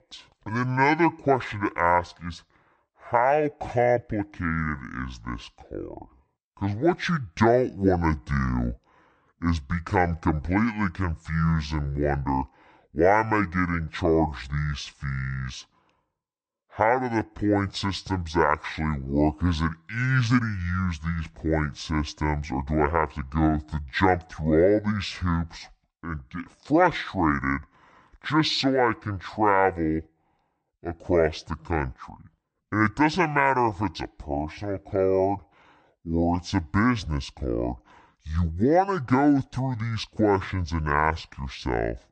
And then another question to ask is how complicated is this card? Because what you don't want to do is become completely confused and wonder why am I getting charged these fees? How do the point systems actually work? Is it easy to use these point systems or do I have to go to jump through all these hoops and get frustrated just so I can travel across the country? And it doesn't matter if it's a personal card or it's a business card. You want to go through these questions and ask yourself